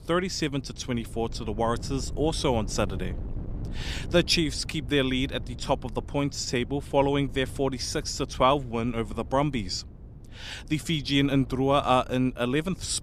37-24 to the warriors also on Saturday. The Chiefs keep their lead at the top of the points table following their 46-12 win over the Brumbies. The Fijian and Drua are in 11th